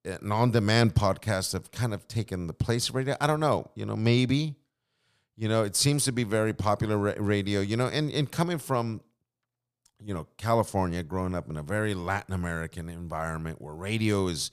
uh, on demand podcast have kind of taken the place of radio. I don't know. You know, maybe. You know, it seems to be very popular ra- radio. You know, and, and coming from, you know, California, growing up in a very Latin American environment where radio is,